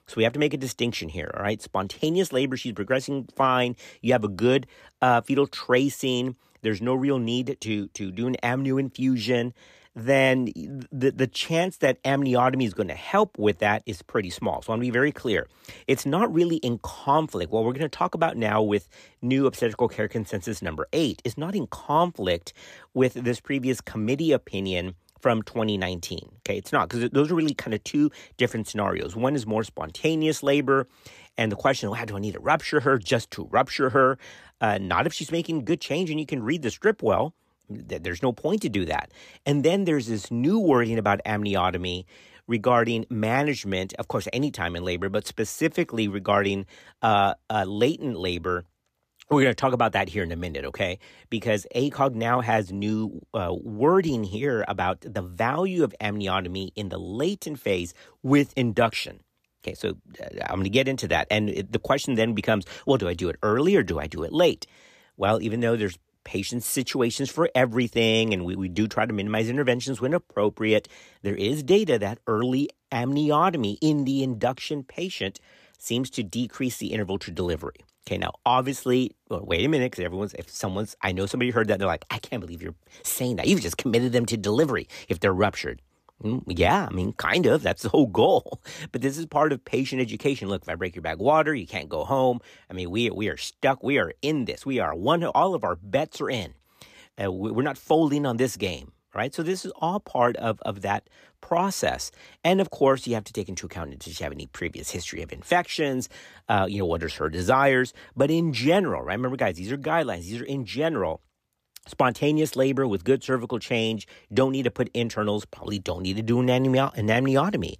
so we have to make a distinction here all right spontaneous labor she's progressing fine you have a good uh, fetal tracing there's no real need to to do an amnio infusion then the the chance that amniotomy is going to help with that is pretty small. So I want to be very clear, it's not really in conflict. What we're going to talk about now with new obstetrical care consensus number eight is not in conflict with this previous committee opinion from 2019. Okay, it's not because those are really kind of two different scenarios. One is more spontaneous labor, and the question, how do I need to rupture her just to rupture her? Uh, not if she's making good change and you can read the strip well." There's no point to do that. And then there's this new wording about amniotomy regarding management, of course, any time in labor, but specifically regarding uh, uh, latent labor. We're going to talk about that here in a minute, okay? Because ACOG now has new uh, wording here about the value of amniotomy in the latent phase with induction. Okay, so I'm going to get into that. And the question then becomes well, do I do it early or do I do it late? Well, even though there's Patient situations for everything, and we, we do try to minimize interventions when appropriate. There is data that early amniotomy in the induction patient seems to decrease the interval to delivery. Okay, now obviously, well, wait a minute, because everyone's, if someone's, I know somebody heard that, they're like, I can't believe you're saying that. You've just committed them to delivery if they're ruptured. Yeah, I mean, kind of. That's the whole goal. But this is part of patient education. Look, if I break your bag of water, you can't go home. I mean, we we are stuck. We are in this. We are one. All of our bets are in. Uh, we're not folding on this game, right? So this is all part of of that process. And of course, you have to take into account: Does she have any previous history of infections? Uh, you know, what is her desires? But in general, right? Remember, guys, these are guidelines. These are in general. Spontaneous labor with good cervical change, don't need to put internals, probably don't need to do an amniotomy.